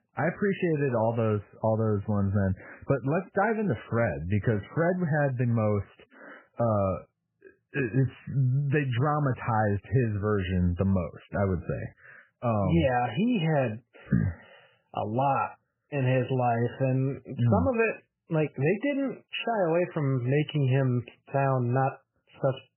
I appreciated all those all those ones, man. But let's dive into Fred because Fred had the most uh it's they dramatized his version the most, I would say. Um, yeah, he had a lot in his life and some mm. of it like they didn't shy away from making him sound not such